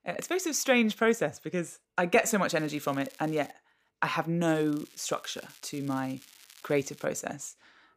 it's a very, very strange process because i get so much energy from it and yet i have no structure to my creative process